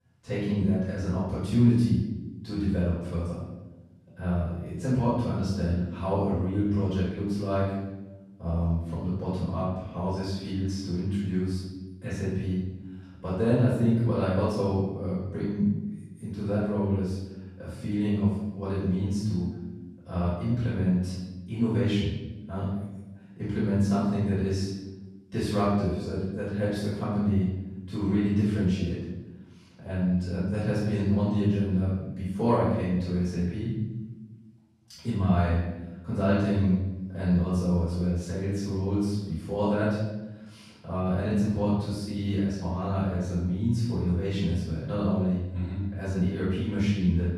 taking that as an opportunity to develop further. Uh, it's important to understand how a real project looks like um, from the bottom up, how this feels to introduce SAP. But then I think what I also uh, bring into that role is a feeling of what it means to uh, implement. Innovation. Uh, implement something that is disruptive that, that helps the company to really differentiate. And uh, that has been on the agenda before I came to SAP. In my consulting and also as well as sales roles before that. Uh, and it's important to see as for HANA as a means for innovation as well, not only mm-hmm. as an ERP machine that,